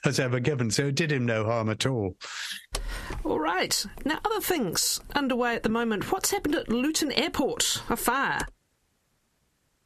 has ever given. So it did him no harm at all. All right. Now, other things underway at the moment. What's happened at Luton Airport? A fire.